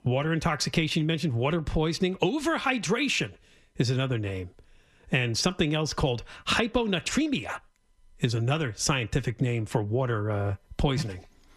Water intoxication. You mentioned water poisoning. Overhydration is another name, and something else called hyponatremia. Is another scientific name for water uh, poisoning.